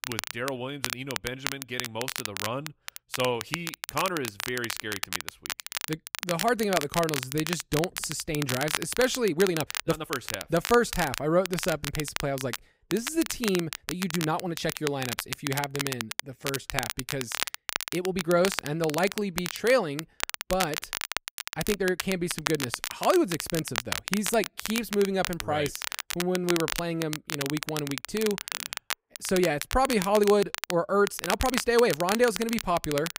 with Daryl Williams and Eno Benjamin getting most of the run, so he Connor is very scary to me this week the the hard thing about the Cardinals is they just don't sustain drives, especially weirdly enough the, not in the first half the first half I wrote this up in pace of play. I was like, this is a team that you do not want to check your lineups if you have them in the first half because it will be gross and they'll likely be trailing, but I think there can be some goodness. Hollywood's expensive, though. He's like keeps moving up in price from when we were playing him, you know, week one and week two. So, yeah, it's probably Hollywood or Ertz, and I'll probably stay away. If Rondale's going to be popular,